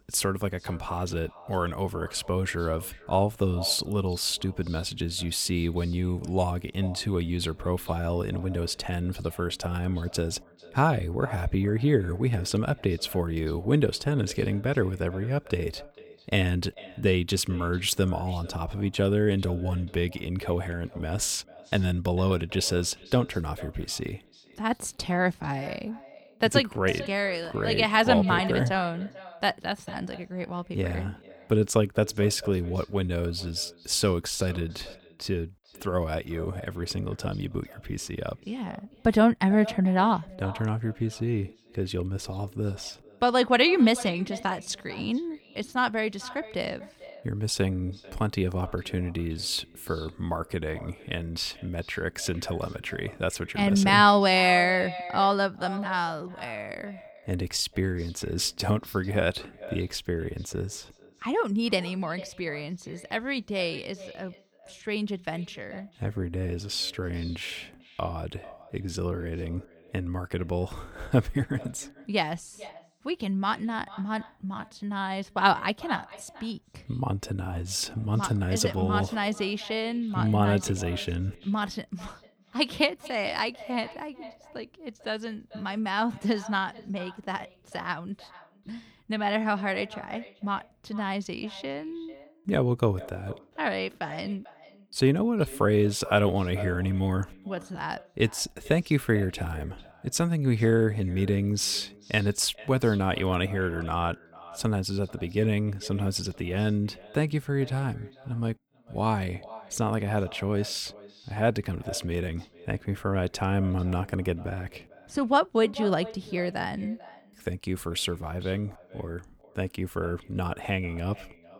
it's sort of like a composite or an overexposure of all of those little stupid messages you see when you log into a user profile in Windows ten for the first time where it says, Hi, we're happy you're here. We have some updates for you. Windows ten is getting better with every update. And They just merge them all on top of each other into one big incoherent mess, and then below it, it just says, "Don't turn off your PC." That's terrifying. That's That's like scary. Like it has a mind of its own. That that sounds like a great wallpaper. Yeah, but it's like that's basically what Windows is so excited to throw at you every single time you boot your PC up. Yeah, but don't ever turn it off. Don't turn off your PC. Because you'll miss all of this. But like, what are you missing? Just that screen? It's not very descriptive. You're missing plenty of opportunities for marketing and metrics and telemetry. That's what you're and missing. And malware, all of the malware. And experiences. Don't forget the experiences. I don't need any more experiences. Every day is a strange adventure. Every day is a strange, odd, exhilarating. And marketable appearance. Yes. We can mot montani- mont- montanize. Wow, I cannot speak. Montanize. Montanizable. Motonization. Monetization. monetization I can't say it. I can't. I can just like it doesn't my mouth does not make that sound. No matter how hard I try. Montanization. Yeah, we'll go with that. Alright, fine. So, you know what a phrase I don't want to hear anymore? What's that? It's thank you for your time. It's something we hear in meetings, and it's whether or not you want to hear it or not. Sometimes it's at the beginning, sometimes it's at the end. Thank you for your time. And I'm like, why? It's not like I had a choice. I had to come to this meeting. Thank me for my time. I'm not going to get back. So, what would you like to hear then? Thank you for surviving, or thank you for not hanging up.